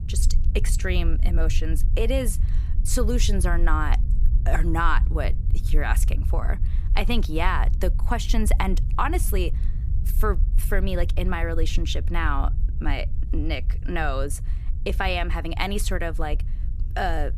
just extreme emotions, it is solutions are not are not what you're asking for. I think yeah, the questions and honestly, for for me, like in my relationship now, my Nick knows if I am having any sort of like